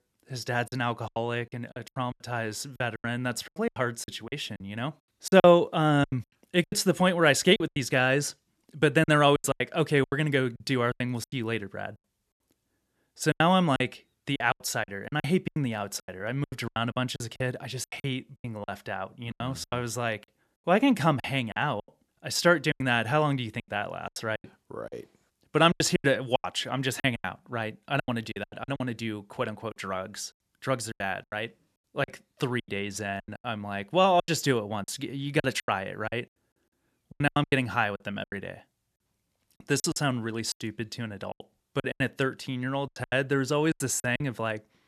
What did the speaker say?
his dad's an alcoholic and a traumatized veteran that's probably a hard situation you know so um it gets to the point where i skate with these guys but then they're always like okay we're gonna go do our thing we'll see you later brad so now i'm like the outsider and i hate being the outsider i moved around a bunch as a kid i just hate being left out you know so i was like well i can come hang out i start doing that how long do you think that lasts right right but I'm just here to watch. I'm just hanging out, right? I don't wanna do that. I don't wanna do quote unquote drugs. Drugs are bad, right? Like three days in, I'm like, well, I'll just do it once. You gotta try it, right? Well, now I'm getting high with them every day. This will sound really stupid to an adult, but in a 13 year old's head, there was always this thing of like,